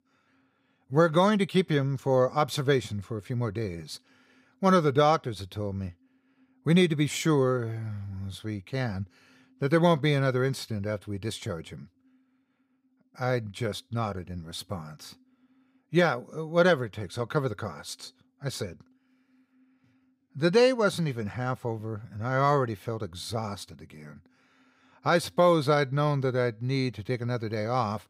We're going to keep him for observation for a few more days, one of the doctors had told me. We need to be sure as we can. That there won't be another incident after we discharge him. I just nodded in response. Yeah, whatever it takes, I'll cover the costs, I said. The day wasn't even half over, and I already felt exhausted again. I suppose I'd known that I'd need to take another day off,